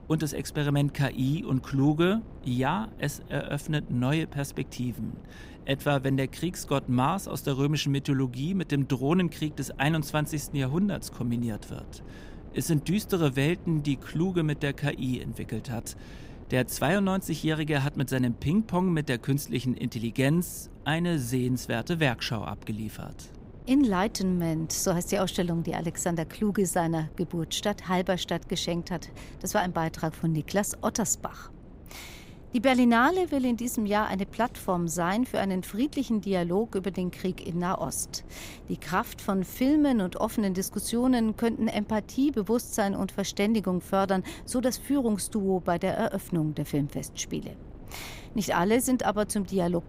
Und das Experiment KI und Kluge? Ja, es eröffnet neue Perspektiven. Etwa wenn der Kriegsgott Mars aus der römischen Mythologie mit dem Drohnenkrieg des 21. Jahrhunderts kombiniert wird. Es sind düstere Welten, die Kluge mit der KI entwickelt hat. Der 92-Jährige hat mit seinem Ping-Pong mit der künstlichen Intelligenz eine sehenswerte Werkschau abgeliefert. Enlightenment, so heißt die Ausstellung, die Alexander Kluge seiner Geburtsstadt Halberstadt geschenkt hat. Das war ein Beitrag von Niklas Ottersbach. Die Berlinale will in diesem Jahr eine Plattform sein für einen friedlichen Dialog über den Krieg im Nahost. Die Kraft von Filmen und offenen Diskussionen könnten Empathie, Bewusstsein und Verständigung fördern, so das Führungsduo bei der Eröffnung der Filmfestspiele. Nicht alle sind aber zum Dialog